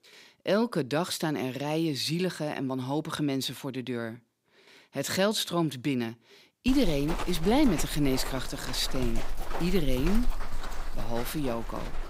Elke dag staan er rijen zielige en wanhopige mensen voor de deur. Het geld stroomt binnen. Iedereen is blij met de geneeskrachtige steen. Iedereen, behalve Joko.